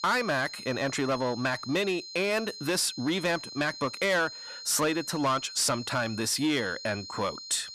iMac, an entry-level Mac mini, and this revamped MacBook Air, slated to launch sometime this year. End quote.